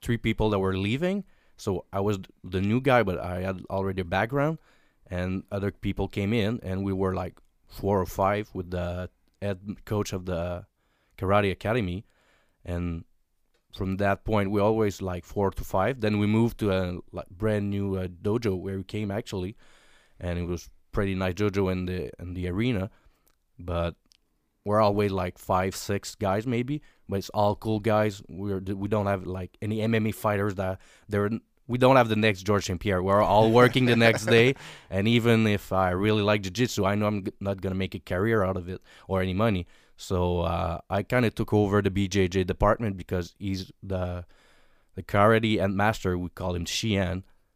three people that were leaving. So I was the new guy, but I had already a background. And other people came in. And we were like four or five with the head coach of the karate academy. And from that point, we always like four to five. Then we moved to a like, brand new uh, dojo where we came actually. And it was pretty nice dojo in the, in the arena. But we're always like five, six guys maybe but it's all cool guys we we don't have like any MMA fighters that they're, we don't have the next George St-Pierre we're all working the next day and even if i really like jiu-jitsu i know i'm g- not going to make a career out of it or any money so uh, i kind of took over the BJJ department because he's the the karate and master we call him Xian